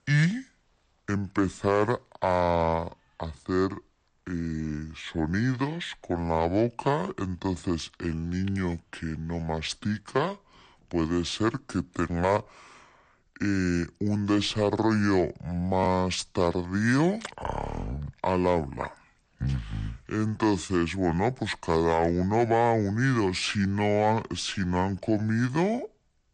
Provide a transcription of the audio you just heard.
y empezar a hacer eh, sonidos con la boca, entonces el niño que no mastica puede ser que tenga eh, un desarrollo más tardío ah. al habla. Uh-huh. Entonces, bueno, pues cada uno va unido. Si no, ha, si no han comido,